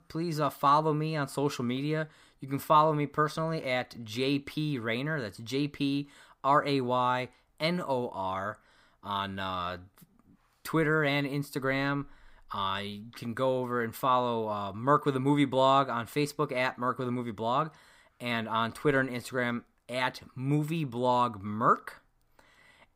Please uh, follow me on social media. You can follow me personally at JP Rayner. That's J P R A Y N O R on uh, Twitter and Instagram. Uh, you can go over and follow uh, Merk with a Movie Blog on Facebook at Merc with a Movie Blog, and on Twitter and Instagram. At Movie Blog Merc,